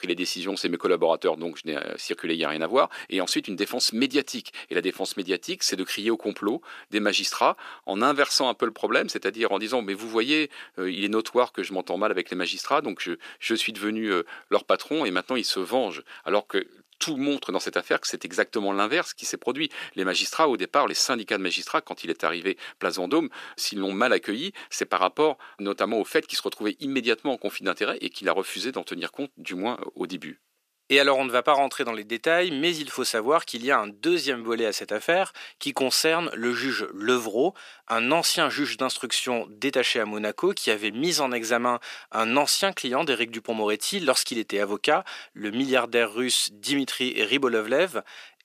les décisions, c'est mes collaborateurs, donc je n'ai circulé, il n'y a rien à voir. Et ensuite, une défense médiatique. Et la défense médiatique, c'est de crier au complot des magistrats en inversant un peu le problème, c'est-à-dire en disant, mais vous voyez, euh, il est notoire que je m'entends mal avec les magistrats, donc je, je suis. Devenu leur patron et maintenant ils se vengent. Alors que tout montre dans cette affaire que c'est exactement l'inverse qui s'est produit. Les magistrats, au départ, les syndicats de magistrats, quand il est arrivé Place Vendôme, s'ils l'ont mal accueilli, c'est par rapport notamment au fait qu'il se retrouvait immédiatement en conflit d'intérêts et qu'il a refusé d'en tenir compte, du moins au début. Et alors, on ne va pas rentrer dans les détails, mais il faut savoir qu'il y a un deuxième volet à cette affaire qui concerne le juge Levrault, un ancien juge d'instruction détaché à Monaco, qui avait mis en examen un ancien client d'Éric Dupont-Moretti lorsqu'il était avocat, le milliardaire russe Dimitri Rybolovlev.